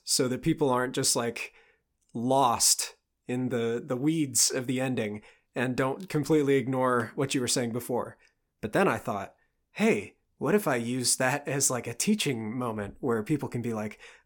so that people aren't just like lost in the the weeds of the ending and don't completely ignore what you were saying before but then i thought hey what if i use that as like a teaching moment where people can be like